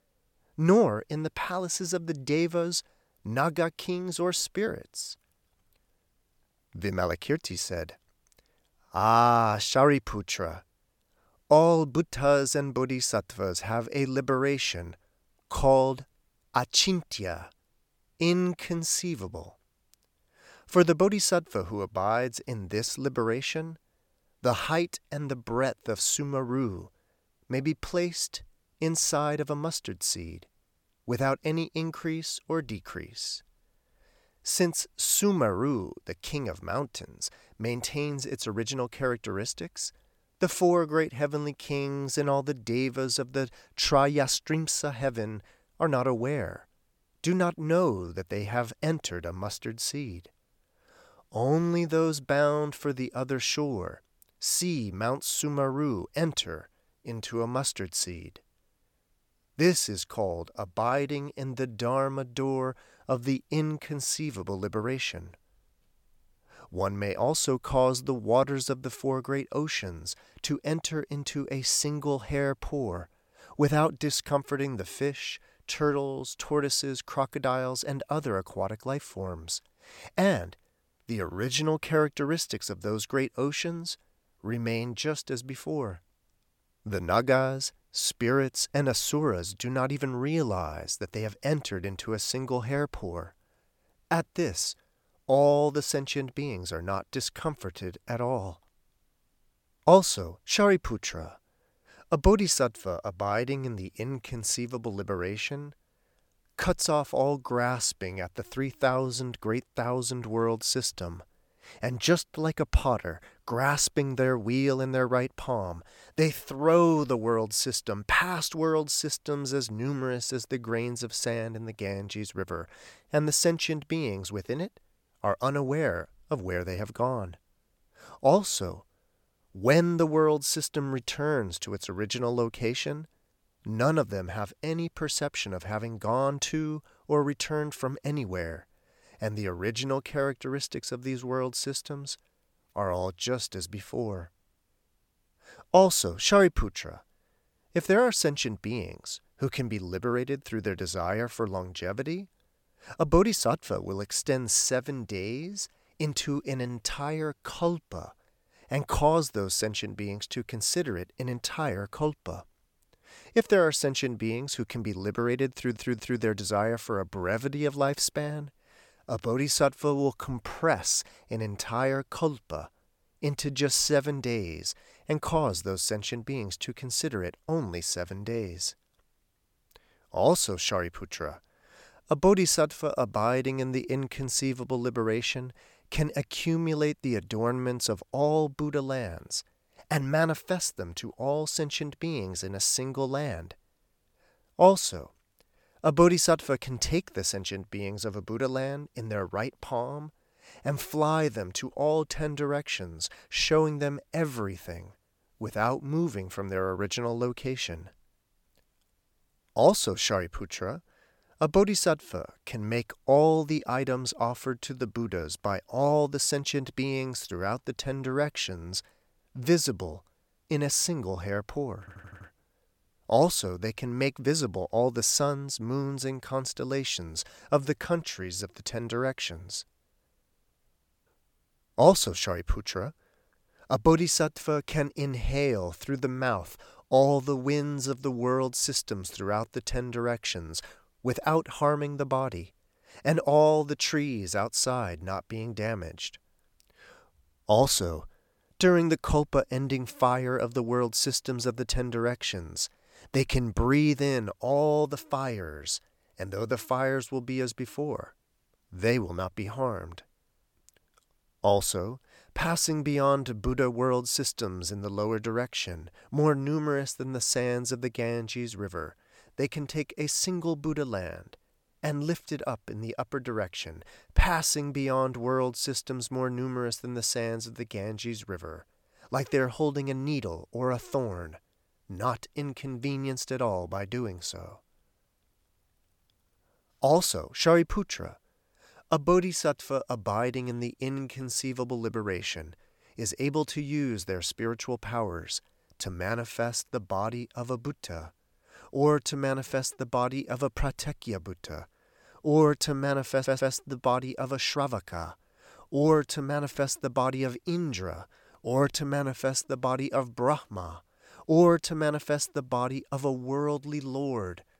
nor in the palaces of the Devas, Naga kings or spirits. Vimalakirti said, Ah Shariputra, all Buddhas and Bodhisattvas have a liberation Called Achintya, inconceivable. For the Bodhisattva who abides in this liberation, the height and the breadth of Sumeru may be placed inside of a mustard seed without any increase or decrease. Since Sumeru, the King of Mountains, maintains its original characteristics, the four great heavenly kings and all the Devas of the Trayastrimsa heaven. Are not aware, do not know that they have entered a mustard seed. Only those bound for the other shore see Mount Sumaru enter into a mustard seed. This is called abiding in the Dharma door of the inconceivable liberation. One may also cause the waters of the four great oceans to enter into a single hair pore without discomforting the fish. Turtles, tortoises, crocodiles, and other aquatic life forms, and the original characteristics of those great oceans remain just as before. The nagas, spirits, and asuras do not even realize that they have entered into a single hair pore. At this, all the sentient beings are not discomforted at all. Also, Shariputra. A bodhisattva abiding in the inconceivable liberation cuts off all grasping at the three thousand great thousand world system, and just like a potter, grasping their wheel in their right palm, they throw the world system past world systems as numerous as the grains of sand in the Ganges River, and the sentient beings within it are unaware of where they have gone. Also, when the world system returns to its original location, none of them have any perception of having gone to or returned from anywhere, and the original characteristics of these world systems are all just as before. Also, Shariputra, if there are sentient beings who can be liberated through their desire for longevity, a bodhisattva will extend seven days into an entire kalpa and cause those sentient beings to consider it an entire kalpa if there are sentient beings who can be liberated through their desire for a brevity of lifespan a bodhisattva will compress an entire kalpa into just 7 days and cause those sentient beings to consider it only 7 days also shariputra a bodhisattva abiding in the inconceivable liberation can accumulate the adornments of all Buddha lands and manifest them to all sentient beings in a single land. Also, a Bodhisattva can take the sentient beings of a Buddha land in their right palm and fly them to all ten directions, showing them everything without moving from their original location. Also, Shariputra. A bodhisattva can make all the items offered to the Buddhas by all the sentient beings throughout the ten directions visible in a single hair pore. Also, they can make visible all the suns, moons, and constellations of the countries of the ten directions. Also, Shariputra, a bodhisattva can inhale through the mouth all the winds of the world systems throughout the ten directions without harming the body, and all the trees outside not being damaged. Also, during the kopa ending fire of the world systems of the ten directions, they can breathe in all the fires, and though the fires will be as before, they will not be harmed. Also, passing beyond Buddha world systems in the lower direction, more numerous than the sands of the Ganges River, they can take a single Buddha land and lift it up in the upper direction, passing beyond world systems more numerous than the sands of the Ganges River, like they're holding a needle or a thorn, not inconvenienced at all by doing so. Also, Shariputra, a bodhisattva abiding in the inconceivable liberation, is able to use their spiritual powers to manifest the body of a Buddha. Or to manifest the body of a Pratekya Buddha, or to manifest the body of a Shravaka, or to manifest the body of Indra, or to manifest the body of Brahma, or to manifest the body of a worldly lord,